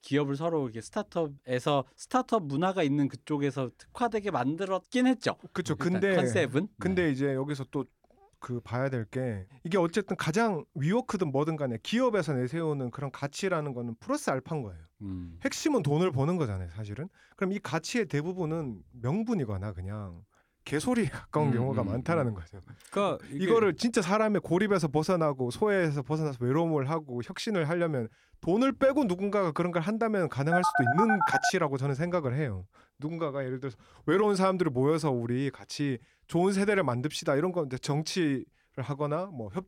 기업을 서로 이렇게 스타트업에서 스타트업 문화가 있는 그쪽에서 특화되게 만들었긴 했죠. 그죠. 근데 컨셉은 네. 근데 이제 여기서 또 그, 봐야 될 게, 이게 어쨌든 가장 위워크든 뭐든 간에 기업에서 내세우는 그런 가치라는 거는 플러스 알파인 거예요. 음. 핵심은 돈을 버는 거잖아요, 사실은. 그럼 이 가치의 대부분은 명분이거나 그냥. 개소리 가까운 경우가 음음. 많다라는 거죠. 그러니까 이거를 진짜 사람의 고립에서 벗어나고 소외에서 벗어나서 외로움을 하고 혁신을 하려면 돈을 빼고 누군가가 그런 걸 한다면 가능할 수도 있는 가치라고 저는 생각을 해요. 누군가가 예를 들어서 외로운 사람들을 모여서 우리 같이 좋은 세대를 만듭시다 이런 거이 정치를 하거나 뭐